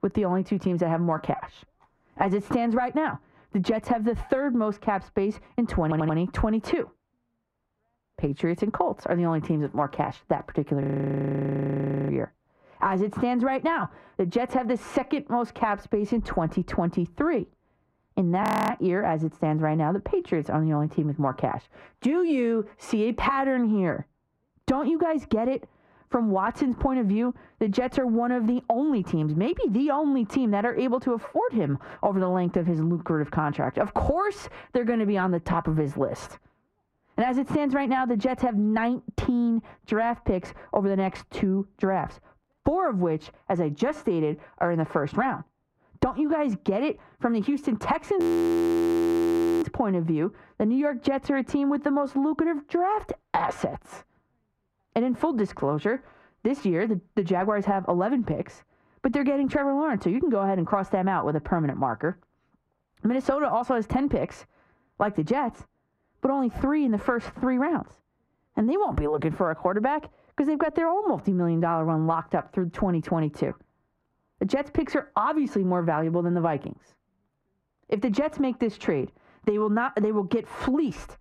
with the only two teams that have more cash. As it stands right now, the Jets have the third most cap space in 2022. Patriots and Colts are the only teams with more cash that particular year. As it stands right now, the Jets have the second most cap space in 2023. In that year, as it stands right now, the Patriots are the only team with more cash. Do you see a pattern here? Don't you guys get it? From Watson's point of view, the Jets are one of the only teams, maybe the only team, that are able to afford him over the length of his lucrative contract. Of course, they're going to be on the top of his list. And as it stands right now, the Jets have 19 draft picks over the next two drafts. Four of which, as I just stated, are in the first round. Don't you guys get it? From the Houston Texans' point of view, the New York Jets are a team with the most lucrative draft assets. And in full disclosure, this year the, the Jaguars have 11 picks, but they're getting Trevor Lawrence. So you can go ahead and cross them out with a permanent marker. Minnesota also has 10 picks, like the Jets, but only three in the first three rounds. And they won't be looking for a quarterback because they've got their own multi million dollar one locked up through 2022. Jets picks are obviously more valuable than the Vikings. If the Jets make this trade, they will not they will get fleeced.